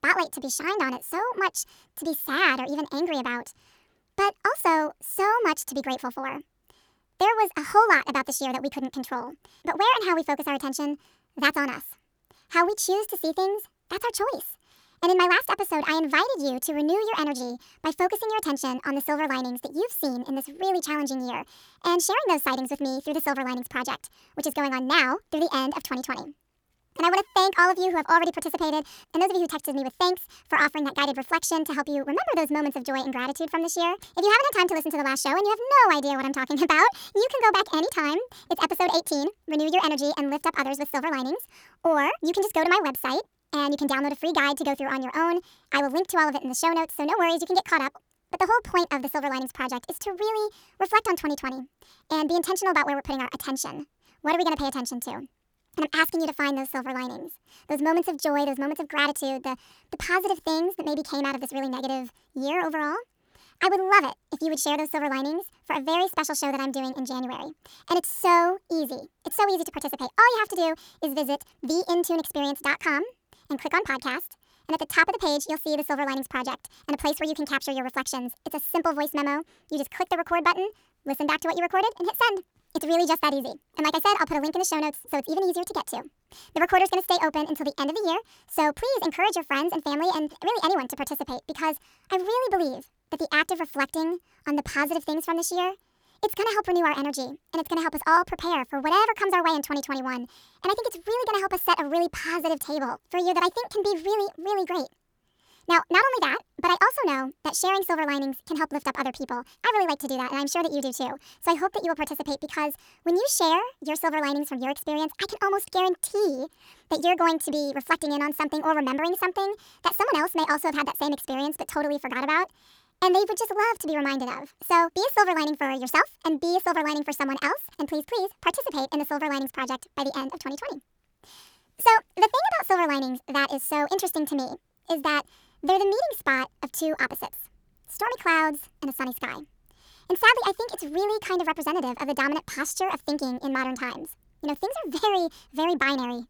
to be shined on it. So much to be sad or even angry about. But also, so much to be grateful for. There was a whole lot about this year that we couldn't control. But where and how we focus our attention, that's on us. How we choose to see things, that's our choice. And in my last episode, I invited you to renew your energy by focusing your attention on the silver linings that you've seen in this really challenging year and sharing those sightings with me through the Silver Linings Project. Which is going on now through the end of 2020. And I wanna thank all of you who have already participated and those of you who texted me with thanks for offering that guided reflection to help you remember those moments of joy and gratitude from this year. If you haven't had time to listen to the last show and you have no idea what I'm talking about, you can go back anytime. It's episode 18 Renew Your Energy and Lift Up Others with Silver Linings. Or you can just go to my website. And you can download a free guide to go through on your own. I will link to all of it in the show notes. So no worries, you can get caught up. But the whole point of the Silver Linings Project is to really reflect on 2020 and be intentional about where we're putting our attention. What are we going to pay attention to? And I'm asking you to find those silver linings, those moments of joy, those moments of gratitude, the, the positive things that maybe came out of this really negative year overall. I would love it if you would share those silver linings for a very special show that I'm doing in January. And it's so easy. It's so easy to participate. All you have to do is visit theintuneexperience.com and click on podcast. And at the top of the page you'll see the silver linings project and a place where you can capture your reflections. It's a simple voice memo. You just click the record button, listen back to what you recorded and hit send it's really just that easy and like i said i'll put a link in the show notes so it's even easier to get to the recorder is going to stay open until the end of the year so please encourage your friends and family and really anyone to participate because i really believe that the act of reflecting on the positive things from this year it's going to help renew our energy and it's gonna help us all prepare for whatever comes our way in 2021. And I think it's really gonna help us set a really positive table for a year that I think can be really, really great. Now, not only that, but I also know that sharing silver linings can help lift up other people. I really like to do that, and I'm sure that you do too. So I hope that you will participate because when you share your silver linings from your experience, I can almost guarantee that you're going to be reflecting in on something or remembering something that someone else may also have had that same experience but totally forgot about and they would just love to be reminded of. So, be a silver lining for yourself and be a silver lining for someone else and please, please participate in the Silver Linings project by the end of 2020. So, the thing about Silver Linings that is so interesting to me is that they're the meeting spot of two opposites. Stormy clouds and a sunny sky. And sadly I think it's really kind of representative of the dominant posture of thinking in modern times. You know, things are very very binary